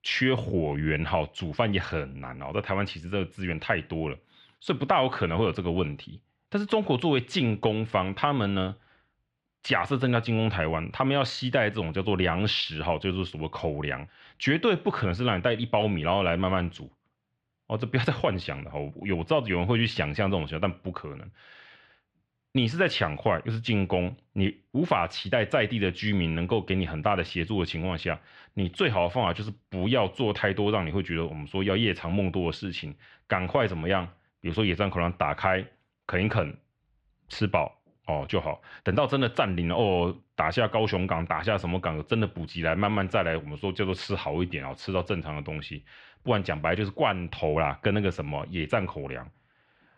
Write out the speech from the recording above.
缺火源哈煮饭也很难哦，在台湾其实这个资源太多了。所以不大有可能会有这个问题。但是中国作为进攻方，他们呢，假设真的要进攻台湾，他们要吸带这种叫做粮食，就是什么口粮，绝对不可能是让你带一包米，然后来慢慢煮。哦，这不要再幻想了有知道有人会去想象这种情况，但不可能。你是在抢快，又是进攻，你无法期待在地的居民能够给你很大的协助的情况下，你最好的方法就是不要做太多让你会觉得我们说要夜长梦多的事情，赶快怎么样？比如说野战口粮打开，啃一啃，吃饱哦就好。等到真的占领了哦，打下高雄港，打下什么港，真的补给来，慢慢再来。我们说叫做吃好一点哦，吃到正常的东西。不然讲白就是罐头啦，跟那个什么野战口粮